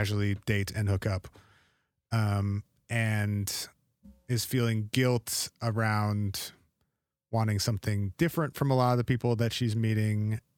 date and hook up, um, and is feeling guilt around wanting something different from a lot of the people that she's meeting,